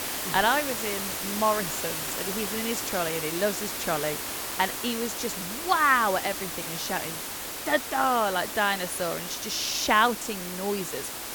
and i was in morrison's and he's in his trolley and he loves his trolley and he was just wow at everything and shouting da-da like dinosaur and he's just shouting noises